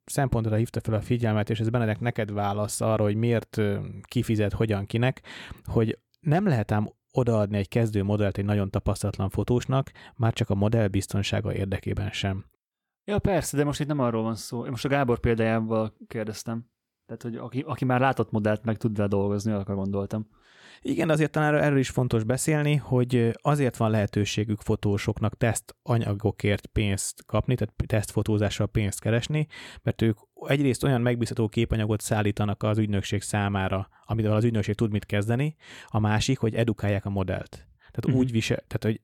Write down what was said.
szempontra hívta fel a figyelmet, és ez Benedek neked válasz arra, hogy miért kifizet, hogyan kinek, hogy nem lehetem odaadni egy kezdő modellt egy nagyon tapasztalatlan fotósnak, már csak a modell biztonsága érdekében sem. Ja persze, de most itt nem arról van szó. most a Gábor példájával kérdeztem. Tehát, hogy aki, aki már látott modellt meg tud vele dolgozni, akkor gondoltam. Igen, azért talán erről is fontos beszélni, hogy azért van lehetőségük fotósoknak tesztanyagokért pénzt kapni, tehát tesztfotózással pénzt keresni, mert ők egyrészt olyan megbízható képanyagot szállítanak az ügynökség számára, amivel az ügynökség tud mit kezdeni, a másik, hogy edukálják a modellt. Tehát mm-hmm. úgy visel, tehát hogy